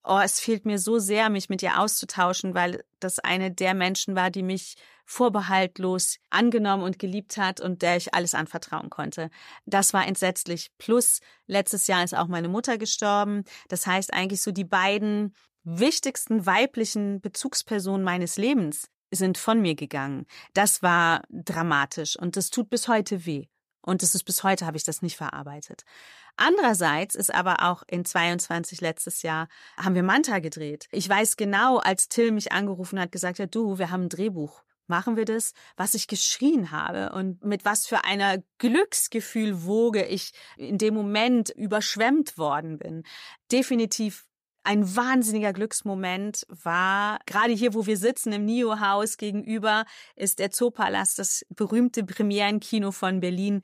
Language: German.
Oh, es fehlt mir so sehr, mich mit ihr auszutauschen, weil das eine der Menschen war, die mich vorbehaltlos angenommen und geliebt hat und der ich alles anvertrauen konnte. Das war entsetzlich. Plus, letztes Jahr ist auch meine Mutter gestorben. Das heißt eigentlich so, die beiden wichtigsten weiblichen Bezugspersonen meines Lebens sind von mir gegangen. Das war dramatisch und das tut bis heute weh. Und das ist, bis heute habe ich das nicht verarbeitet. Andererseits ist aber auch in 22, letztes Jahr, haben wir Manta gedreht. Ich weiß genau, als Till mich angerufen hat, gesagt hat, du, wir haben ein Drehbuch. Machen wir das? Was ich geschrien habe und mit was für einer Glücksgefühlwoge ich in dem Moment überschwemmt worden bin, definitiv. Ein wahnsinniger Glücksmoment war, gerade hier, wo wir sitzen, im neo haus gegenüber, ist der Zoopalast, das berühmte Premierenkino von Berlin.